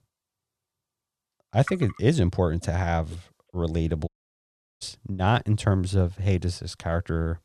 I think it is important to have relatable characters, not in terms of, hey, does this character